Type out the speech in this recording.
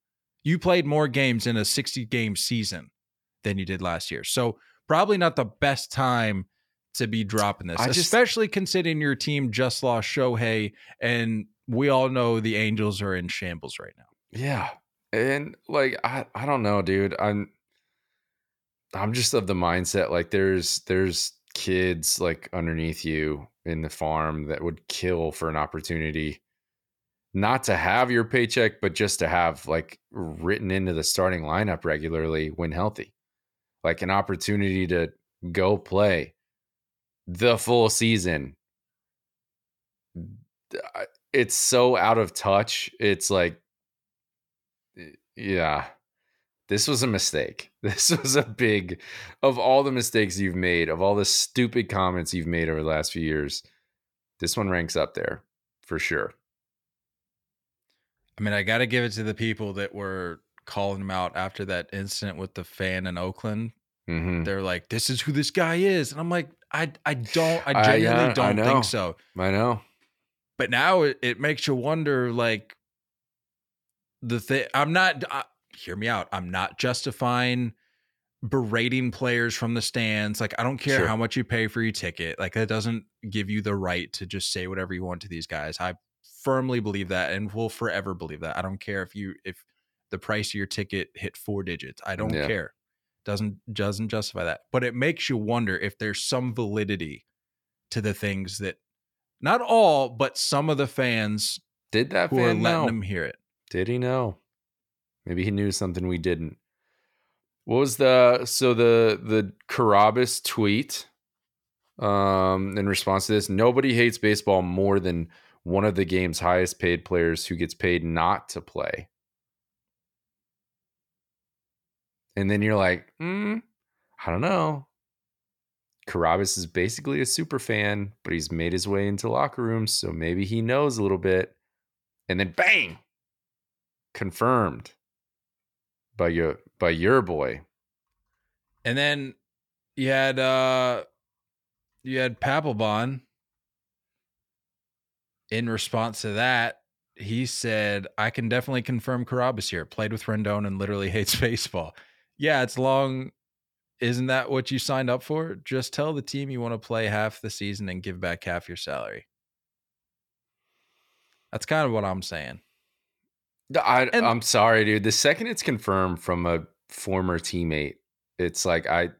you played more games in a 60 game season. Than you did last year. So probably not the best time to be dropping this. I especially just, considering your team just lost Shohei, and we all know the Angels are in shambles right now. Yeah. And like I, I don't know, dude. I'm I'm just of the mindset like there's there's kids like underneath you in the farm that would kill for an opportunity not to have your paycheck, but just to have like written into the starting lineup regularly when healthy. Like an opportunity to go play the full season. It's so out of touch. It's like, yeah, this was a mistake. This was a big, of all the mistakes you've made, of all the stupid comments you've made over the last few years, this one ranks up there for sure. I mean, I got to give it to the people that were. Calling him out after that incident with the fan in Oakland, mm-hmm. they're like, "This is who this guy is," and I'm like, "I, I don't, I genuinely I, yeah, don't I think so." I know, but now it, it makes you wonder. Like, the thing, I'm not. I, hear me out. I'm not justifying berating players from the stands. Like, I don't care sure. how much you pay for your ticket. Like, that doesn't give you the right to just say whatever you want to these guys. I firmly believe that, and will forever believe that. I don't care if you if. The price of your ticket hit four digits, I don't yeah. care doesn't doesn't justify that, but it makes you wonder if there's some validity to the things that not all but some of the fans did that for him hear it. Did he know maybe he knew something we didn't what was the so the the Karabas tweet um in response to this, nobody hates baseball more than one of the game's highest paid players who gets paid not to play. And then you're like, hmm I don't know. Karabas is basically a super fan, but he's made his way into locker rooms, so maybe he knows a little bit. And then bang, confirmed by your by your boy. And then you had uh you had Papelbon. in response to that. He said, I can definitely confirm Carabas here. Played with Rendon and literally hates baseball. Yeah, it's long. Isn't that what you signed up for? Just tell the team you want to play half the season and give back half your salary. That's kind of what I'm saying. I, and- I'm i sorry, dude. The second it's confirmed from a former teammate, it's like I.